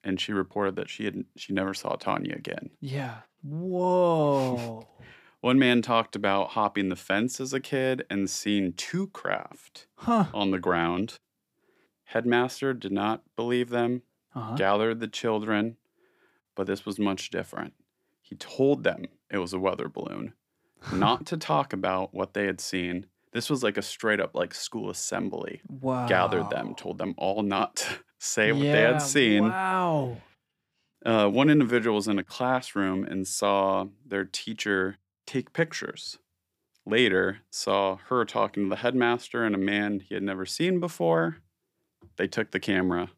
and she reported that she had she never saw tanya again yeah whoa. one man talked about hopping the fence as a kid and seeing two craft huh. on the ground headmaster did not believe them uh-huh. gathered the children but this was much different he told them it was a weather balloon. not to talk about what they had seen. This was like a straight up like school assembly. Wow! Gathered them, told them all not to say what yeah, they had seen. Wow! Uh, one individual was in a classroom and saw their teacher take pictures. Later, saw her talking to the headmaster and a man he had never seen before. They took the camera,